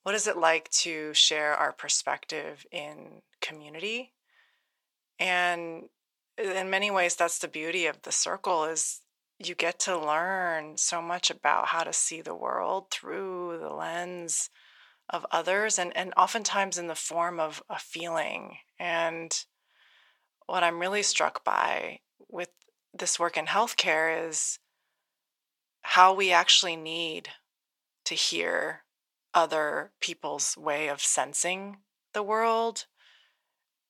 what is it like to share our perspective in community? And in many ways that's the beauty of the circle is you get to learn so much about how to see the world through the lens of others and, and oftentimes in the form of a feeling and what i'm really struck by with this work in healthcare is how we actually need to hear other people's way of sensing the world